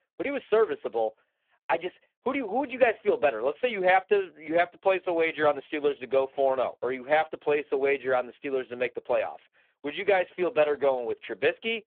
But he was serviceable. I just... Who do you, who would you guys feel better? Let's say you have to, you have to place a wager on the Steelers to go 4-0, or you have to place a wager on the Steelers to make the playoffs. Would you guys feel better going with Trubisky,